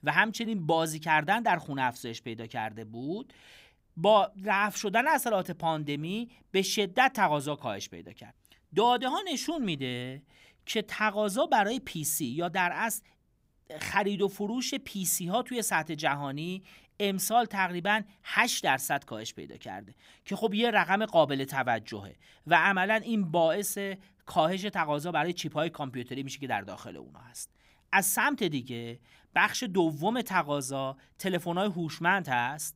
و همچنین بازی کردن در خونه افزایش پیدا کرده بود با رفع شدن اثرات پاندمی به شدت تقاضا کاهش پیدا کرد داده ها نشون میده که تقاضا برای پی سی یا در اصل خرید و فروش پیسی ها توی سطح جهانی امسال تقریبا 8 درصد کاهش پیدا کرده که خب یه رقم قابل توجهه و عملا این باعث کاهش تقاضا برای چیپ های کامپیوتری میشه که در داخل اونا هست از سمت دیگه بخش دوم تقاضا تلفن های هوشمند هست